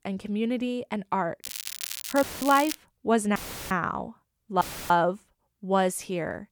and community and art. Her life was now. Love was here.